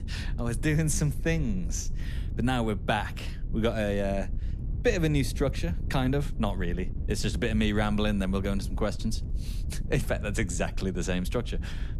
I was doing some things, but now we're back. We've got a uh, bit of a new structure, kind of, not really. It's just a bit of me rambling, then we'll go into some questions. In fact, that's exactly the same structure,